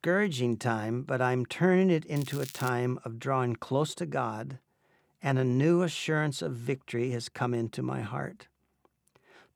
time, but I'm turning it into a time of drawing close to God, and a new assurance of victory has come into my heart.